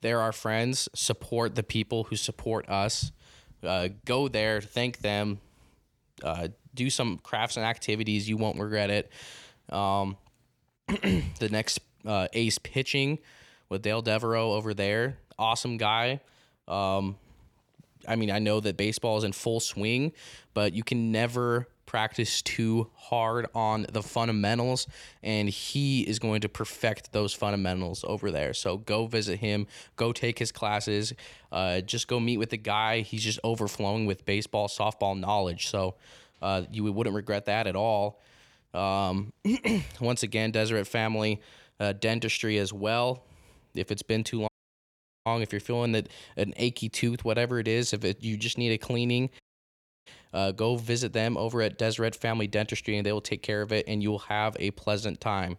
they're our friends support the people who support us uh, go there thank them uh, do some crafts and activities you won't regret it um, the next uh, ace pitching with dale devereaux over there awesome guy um, i mean i know that baseball is in full swing but you can never Practice too hard on the fundamentals, and he is going to perfect those fundamentals over there. So go visit him, go take his classes, uh, just go meet with the guy. He's just overflowing with baseball, softball knowledge. So uh, you wouldn't regret that at all. Um, once again, Desert Family uh, Dentistry as well. If it's been too long, if you're feeling that an achy tooth, whatever it is, if it, you just need a cleaning, uh, go visit them over at Desred Family Dentistry, and they will take care of it, and you will have a pleasant time.